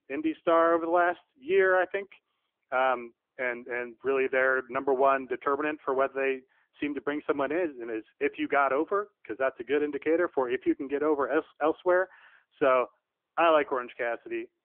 indie star over the last year, I think. Um, and and really, their number one determinant for whether they seem to bring someone in is if you got over, because that's a good indicator for if you can get over es- elsewhere. So I like Orange Cassidy.